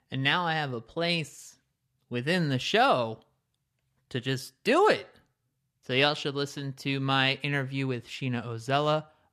And now I have a place within the show to just do it. So, y'all should listen to my interview with Sheena Ozella